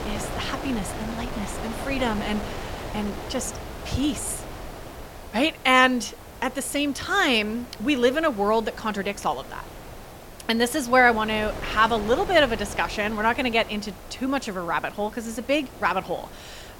is the happiness and lightness and freedom and, and just peace. Right. And at the same time, we live in a world that contradicts all of that. And this is where I want to have a little bit of a discussion. We're not going to get into too much of a rabbit hole because it's a big rabbit hole.